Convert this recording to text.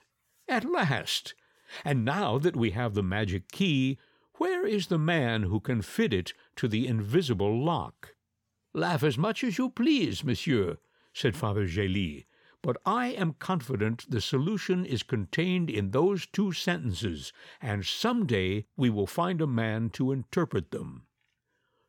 At last! And now that we have the magic key, where is the man who can fit it to the invisible lock? Laugh as much as you please, monsieur, said Father Gely. But I am confident the solution is contained in those two sentences, and some day we will find a man to interpret them.